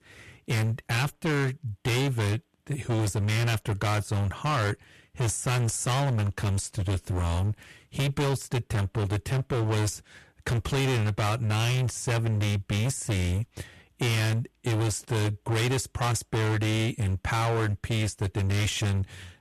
And after David, who was a man after God's own heart, his son Solomon comes to the throne. He builds the temple. The temple was completed in about 970 BC. And it was the greatest prosperity and power and peace that the nation